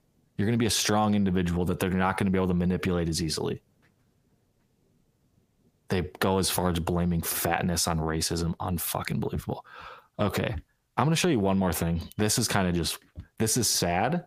going to be a strong individual that they're not going to be able to manipulate as easily. They go as far as blaming fatness on racism. Unfucking believable. Okay. I'm going to show you one more thing. This is kind of just, this is sad,